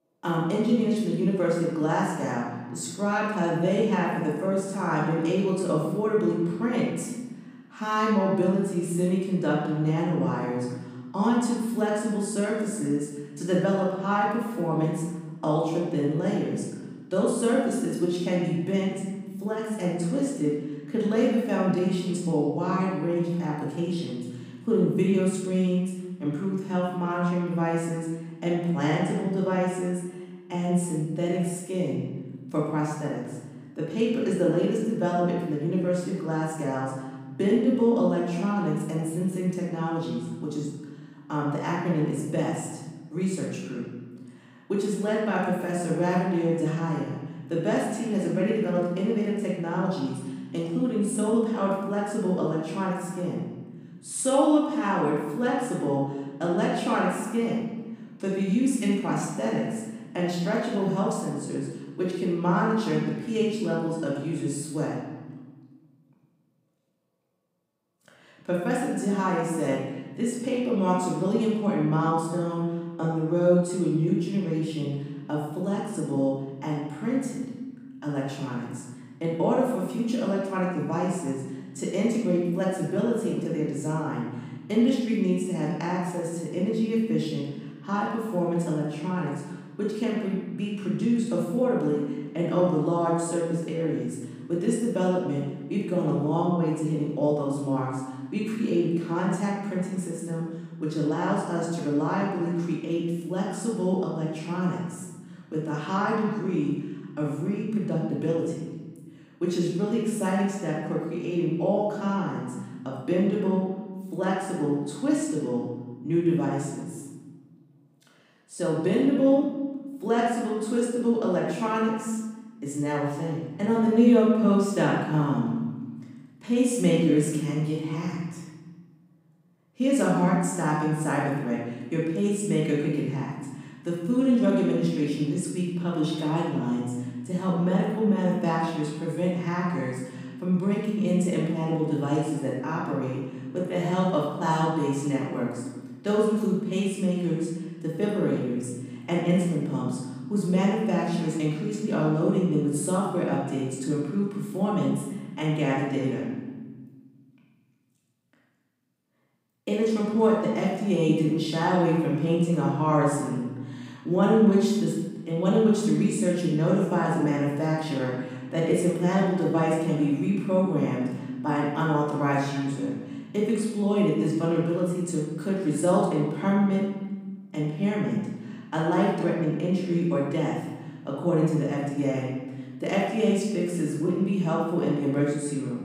um, engineers from the University of Glasgow described how they have, for the first time, been able to affordably print high mobility semiconductor nanowires onto flexible surfaces to develop high performance ultra thin layers. Those surfaces which can be bent. Flex and twisted could lay the foundations for a wide range of applications, including video screens, improved health monitoring devices, implantable devices, and synthetic skin for prosthetics. The paper is the latest development from the University of Glasgow's Bendable Electronics and Sensing Technologies, which is um, the acronym is BEST research group. Which is led by Professor Ravinder Dehaya. The BEST team has already developed innovative technologies, including solar powered flexible electronic skin. Solar powered flexible electronic skin for the use in prosthetics and stretchable health sensors, which can monitor the pH levels of users' sweat. Professor Dehaya said this paper marks a really important milestone. On the road to a new generation of flexible and printed electronics, in order for future electronic devices to integrate flexibility into their design industry needs to have access to energy efficient high performance electronics which can pre- be produced affordably and over large surface areas With this development we've gone a long way to hitting all those marks we've created contact printing system which allows us to reliably create flexible electronics with a high degree of reproductibility which is really exciting step for creating all kinds of bendable, Flexible, twistable new devices. So bendable, flexible, twistable electronics is now a thing. And on the NewYorkPost.com, pacemakers can get hacked. Here's a heart stopping cyber threat. Your pacemaker could get hacked. The Food and Drug Administration this week published guidelines to help medical manufacturers prevent hackers from breaking into implantable devices that operate with the help of cloud based networks. Those include pacemakers, defibrillators, and insulin pumps, whose manufacturers increasingly are loading them with software updates to improve performance and gather data. in its report the fda didn't shy away from painting a horror scene one in, which the, in one in which the researcher notifies a manufacturer that its implantable device can be reprogrammed by an unauthorized user if exploited this vulnerability to, could result in permanent impairment a life-threatening injury or death according to the fda the fda's fixes wouldn't be helpful in the emergency room